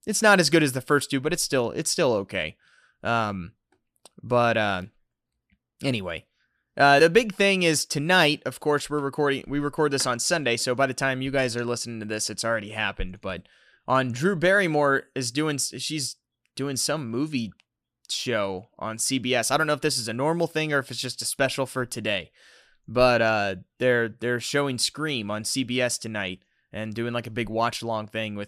it's not as good as the first two but it's still it's still okay um but uh anyway uh the big thing is tonight of course we're recording we record this on sunday so by the time you guys are listening to this it's already happened but on drew barrymore is doing she's doing some movie show on CBS. I don't know if this is a normal thing or if it's just a special for today. But uh they're they're showing Scream on CBS tonight and doing like a big watch along thing